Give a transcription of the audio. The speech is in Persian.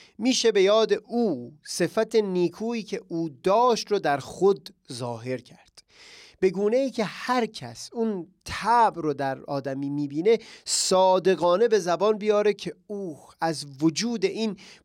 میشه به یاد او صفت نیکویی که او داشت رو در خود ظاهر کرد به ای که هر کس اون تب رو در آدمی میبینه صادقانه به زبان بیاره که او از وجود این